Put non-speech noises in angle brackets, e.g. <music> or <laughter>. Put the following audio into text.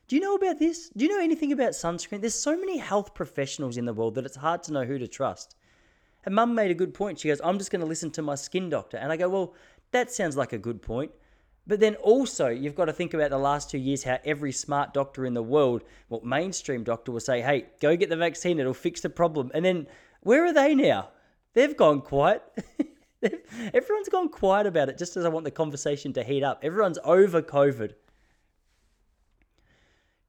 do you know about this do you know anything about sunscreen there's so many health professionals in the world that it's hard to know who to trust And mum made a good point she goes i'm just going to listen to my skin doctor and i go well that sounds like a good point but then also you've got to think about the last two years how every smart doctor in the world what well, mainstream doctor will say hey go get the vaccine it'll fix the problem and then where are they now they've gone quiet. <laughs> everyone's gone quiet about it, just as i want the conversation to heat up. everyone's over covid.